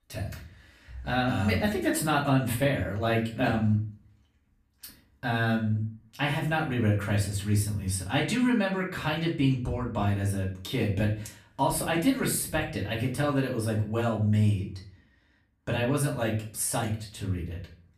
ted uh, um, I, mean, I think that's not unfair like no. um, um, i have not reread crisis recently so i do remember kind of being bored by it as a kid but also i did respect it i could tell that it was like well made but i wasn't like psyched to read it